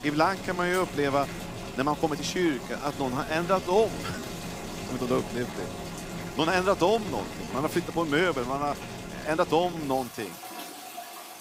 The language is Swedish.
Ibland kan man ju uppleva när man kommer till kyrkan att någon har ändrat om. Jag vet inte om du har upplevt det? Någon har ändrat om någonting. Man har flyttat på en möbel, man har ändrat om någonting.